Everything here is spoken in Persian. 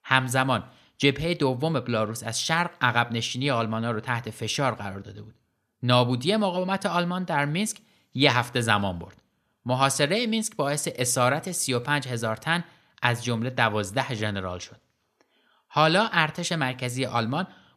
همزمان جبهه دوم بلاروس از شرق عقب نشینی آلمان ها رو تحت فشار قرار داده بود. نابودی مقاومت آلمان در مینسک یه هفته زمان برد. محاصره مینسک باعث اسارت 35 هزار تن از جمله 12 ژنرال شد. حالا ارتش مرکزی آلمان